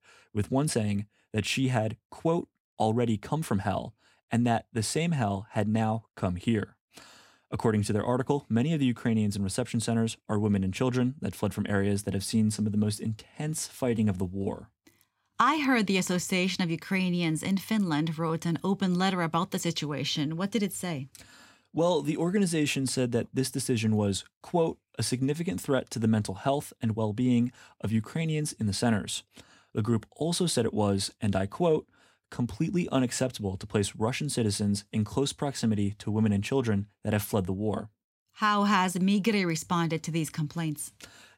With one saying that she had quote already come from hell, and that the same hell had now come here. According to their article, many of the Ukrainians in reception centers are women and children that fled from areas that have seen some of the most intense fighting of the war. I heard the Association of Ukrainians in Finland wrote an open letter about the situation. What did it say? Well, the organization said that this decision was, quote, a significant threat to the mental health and well being of Ukrainians in the centers. The group also said it was, and I quote, completely unacceptable to place Russian citizens in close proximity to women and children that have fled the war. How has Migri responded to these complaints?